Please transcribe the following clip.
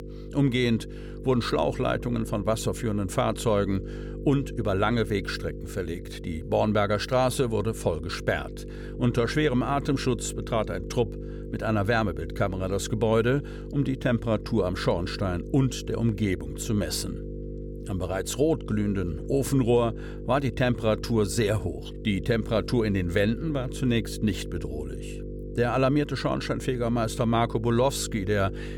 Umgehend wurden Schlauchleitungen von wasserführenden Fahrzeugen und über lange Wegstrecken verlegt. Die Bornberger Straße wurde voll gesperrt. Unter schwerem Atemschutz betrat ein Trupp mit einer Wärmebildkamera das Gebäude, um die Temperatur am Schornstein und der Umgebung zu messen. Am bereits rot glühenden Ofenrohr war die Temperatur sehr hoch. Die Temperatur in den Wänden war zunächst nicht bedrohlich. Der alarmierte Schornsteinfegermeister Marco Bolowski, der